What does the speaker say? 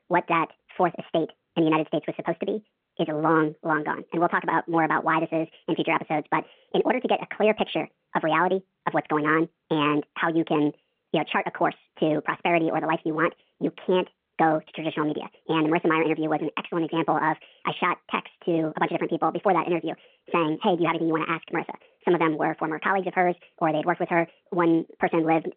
what that fourth estate in the United States was supposed to be is long long gone. And we'll talk about more about why this is in future episodes, but in order to get a clear picture of reality, of what's going on and how you can, you know, chart a course to prosperity or the life you want, you can't go to traditional media and the marissa meyer interview was an excellent example of i shot texts to a bunch of different people before that interview saying hey do you have anything you want to ask marissa some of them were former colleagues of hers or they had worked with her one person lived